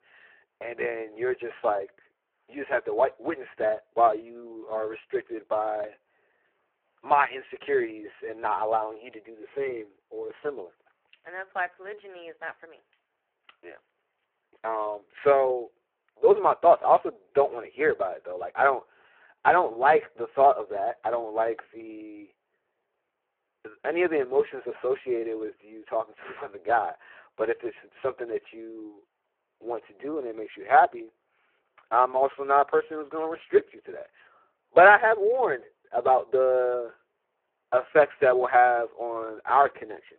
And then you're just like, you just have to witness that while you are restricted by my insecurities and not allowing you to do the same or similar. And that's why polygyny is not for me. Yeah. Um so those are my thoughts. I also don't want to hear about it though. Like I don't I don't like the thought of that. I don't like the any of the emotions associated with you talking to another guy. But if it's something that you want to do and it makes you happy, I'm also not a person who's going to restrict you to that. But I have warned about the effects that will have on our